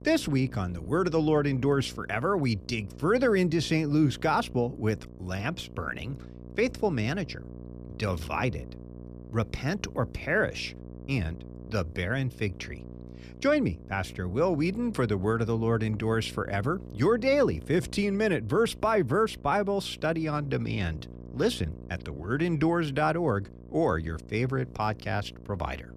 This week on The Word of the Lord Endures Forever, we dig further into St. Luke's Gospel with Lamps Burning, Faithful Manager, Divided, Repent or Perish, and The Barren Fig Tree. Join me, Pastor Will Whedon, for The Word of the Lord Endures Forever, your daily 15 minute, verse by verse Bible study on demand. Listen at thewordindoors.org or your favorite podcast provider.